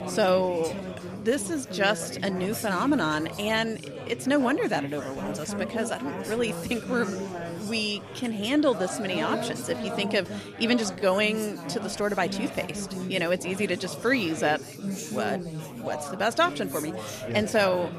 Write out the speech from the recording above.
So this is just a new phenomenon, and it's no wonder that it overwhelms us because I don't really think we're we can handle this many options. If you think of even just going to the store to buy toothpaste, you know, it's easy to just freeze at what. What's the best option for me? Yeah. And so